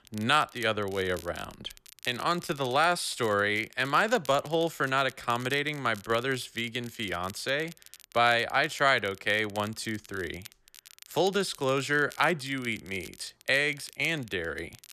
not the other way around. and on to the last story am i the butthole for not accommodating my brother's vegan fiance by i tried okay one two three full disclosure i do eat meat eggs and dairy.